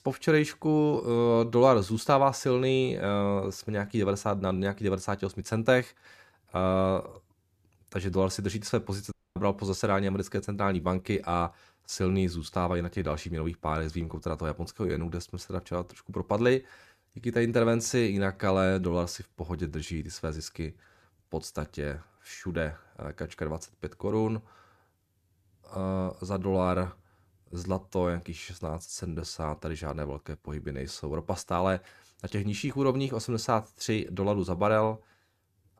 po včerejšku dolar zůstává silný, jsme nějaký 90, na nějaký 98 centech, takže dolar si drží ty své pozice, nabral po zasedání americké centrální banky a silný zůstává i na těch dalších měnových párech s výjimkou teda toho japonského jenu, kde jsme se teda včera trošku propadli díky té intervenci, jinak ale dolar si v pohodě drží ty své zisky v podstatě všude, kačka 25 korun e, za dolar, zlato nějaký 16,70, tady žádné velké pohyby nejsou, ropa stále na těch nižších úrovních 83 dolarů za barel